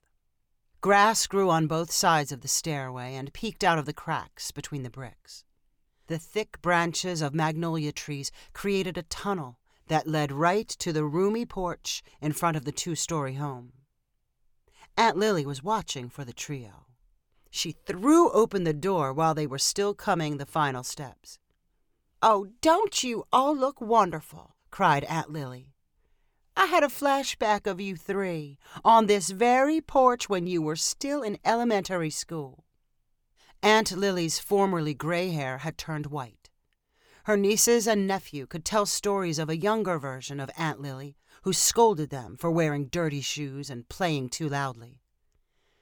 Grass grew on both sides of the stairway and peeked out of the cracks between the bricks. The thick branches of magnolia trees created a tunnel. That led right to the roomy porch in front of the two story home. Aunt Lily was watching for the trio. She threw open the door while they were still coming the final steps. Oh, don't you all look wonderful, cried Aunt Lily. I had a flashback of you three on this very porch when you were still in elementary school. Aunt Lily's formerly gray hair had turned white. Her nieces and nephew could tell stories of a younger version of Aunt Lily who scolded them for wearing dirty shoes and playing too loudly.